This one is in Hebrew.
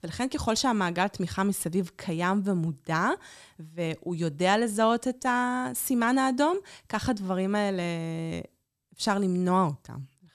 ולכן ככל שהמעגל תמיכה מסביב קיים ומודע, והוא יודע לזהות את הסימן האדום, כך הדברים האלה אפשר למנוע אותם.